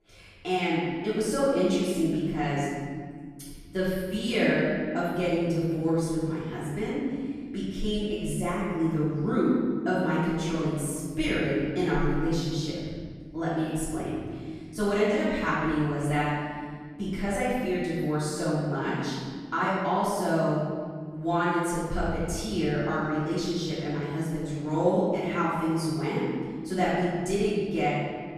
And it was so interesting because the fear of getting divorced with my husband became exactly the root of my controlling spirit in our relationship. Let me explain. So, what ended up happening was that because I feared divorce so much, I also wanted to puppeteer our relationship and my husband's role and how things went. So, that we didn't get